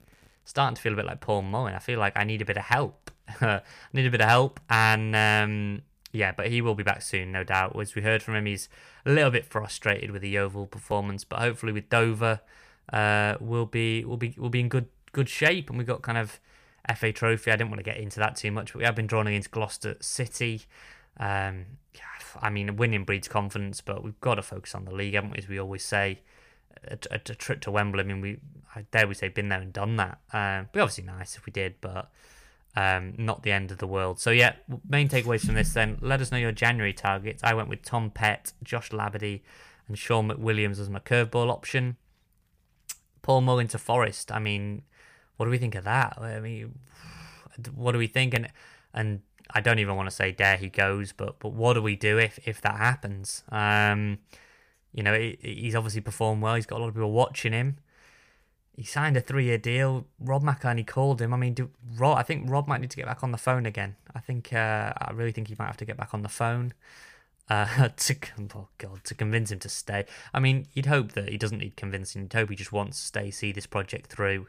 starting to feel a bit like Paul Mullen. I feel like I need a bit of help. need a bit of help and um, yeah but he will be back soon no doubt as we heard from him he's a little bit frustrated with the Oval performance but hopefully with Dover uh, we'll, be, we'll be we'll be in good good shape and we've got kind of FA Trophy I didn't want to get into that too much but we have been drawn against Gloucester City Um, yeah, I mean winning breeds confidence but we've got to focus on the league haven't we as we always say a, a, a trip to Wembley I mean we I dare we say been there and done that Um, be obviously nice if we did but um, not the end of the world so yeah main takeaways from this then let us know your january targets i went with tom pett josh Labadee, and sean mcwilliams as my curveball option paul Mull into forest i mean what do we think of that i mean what do we think and and i don't even want to say dare he goes but but what do we do if if that happens Um, you know he's obviously performed well he's got a lot of people watching him he signed a 3 year deal rob McCartney called him i mean do, rob i think rob might need to get back on the phone again i think uh, i really think he might have to get back on the phone uh to oh god to convince him to stay i mean you'd hope that he doesn't need convincing toby just wants to stay see this project through